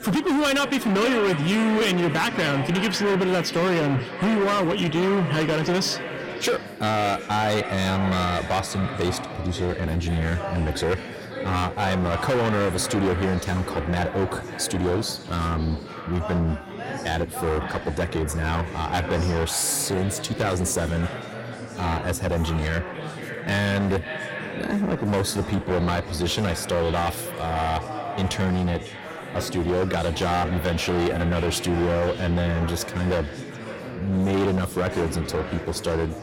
For people who might not be familiar with you and your background, can you give us a little bit of that story on who you are, what you do, and how you got into this? Sure. Uh, I am a Boston based producer and engineer and mixer. Uh, I'm a co owner of a studio here in town called Mad Oak Studios. Um, we've been at it for a couple decades now. Uh, I've been here since 2007 uh, as head engineer. And like most of the people in my position i started off uh interning at a studio got a job eventually at another studio and then just kind of made enough records until people started